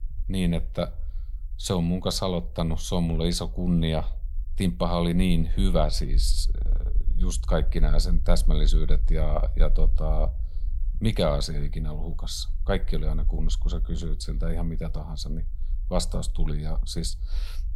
niin, että se on mun kanssa aloittanut, se on mulle iso kunnia. Timppahan oli niin hyvä siis, just kaikki nämä sen täsmällisyydet ja, ja tota mikä asia ei ikinä ollut hukas. Kaikki oli aina kunnossa, kun sä kysyit siltä ihan mitä tahansa, niin vastaus tuli. Ja siis